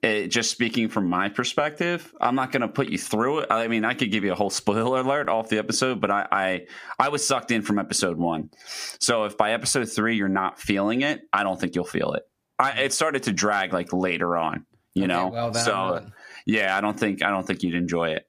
it just speaking from my perspective i'm not gonna put you through it i mean i could give you a whole spoiler alert off the episode but i i i was sucked in from episode one so if by episode three you're not feeling it i don't think you'll feel it I, it started to drag like later on you okay, know well, so yeah i don't think i don't think you'd enjoy it